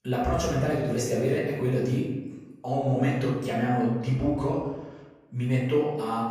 l'approccio mentale che dovresti avere è quello di ho un momento, chiamiamolo di buco, mi metto a